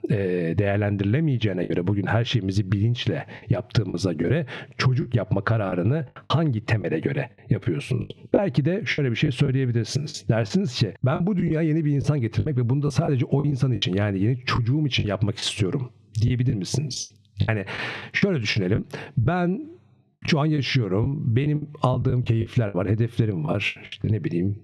e, değerlendirilemeyeceğine göre bugün her şeyimizi bilinçle yaptığımıza göre çocuk yapma kararını hangi temele göre yapıyorsunuz? Belki de şöyle bir şey söyleyebilirsiniz. Dersiniz ki ben bu dünya yeni bir insan getirmek ve bunu da sadece o insan için yani yeni çocuğum için yapmak istiyorum diyebilir misiniz? Yani şöyle düşünelim ben şu an yaşıyorum benim aldığım keyifler var hedeflerim var işte ne bileyim